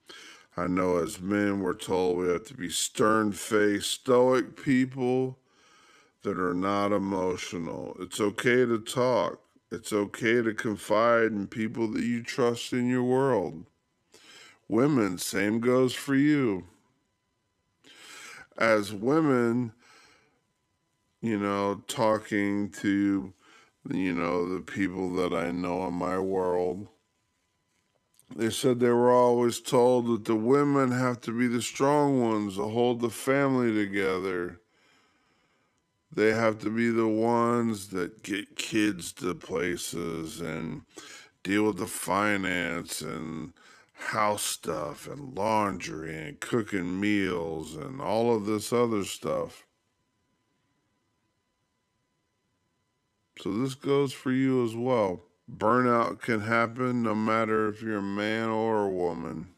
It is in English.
I know as men we're told we have to be stern-faced, stoic people that are not emotional. It's okay to talk. It's okay to confide in people that you trust in your world. Women, same goes for you. As women, you know, talking to, you know, the people that I know in my world. They said they were always told that the women have to be the strong ones, to hold the family together. They have to be the ones that get kids to places and deal with the finance and house stuff and laundry and cooking meals and all of this other stuff. So, this goes for you as well. Burnout can happen no matter if you're a man or a woman.